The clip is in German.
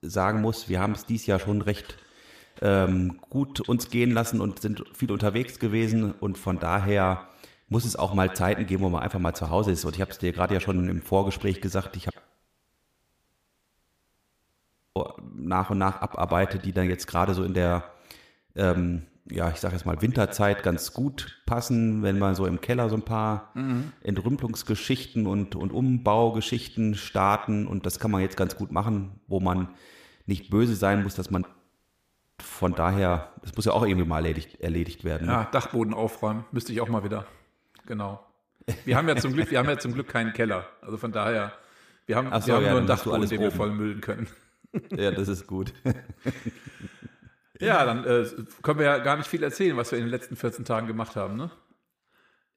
sagen muss, wir haben es dies Jahr schon recht ähm, gut uns gehen lassen und sind viel unterwegs gewesen. Und von daher muss es auch mal Zeiten geben, wo man einfach mal zu Hause ist. Und ich habe es dir gerade ja schon im Vorgespräch gesagt, ich habe nach und nach abarbeite, die dann jetzt gerade so in der... Ähm, ja, ich sag jetzt mal, Winterzeit ganz gut passen, wenn man so im Keller so ein paar Entrümpelungsgeschichten und und Umbaugeschichten starten. Und das kann man jetzt ganz gut machen, wo man nicht böse sein muss, dass man nicht von daher, das muss ja auch irgendwie mal erledigt, erledigt werden. Ne? Ja, Dachboden aufräumen, müsste ich auch mal wieder. Genau. Wir haben ja zum Glück, wir haben ja zum Glück keinen Keller. Also von daher, wir haben, Ach so, wir haben ja, nur einen Dachboden, du alles den oben. wir voll können. Ja, das ist gut. Ja, dann äh, können wir ja gar nicht viel erzählen, was wir in den letzten 14 Tagen gemacht haben, ne?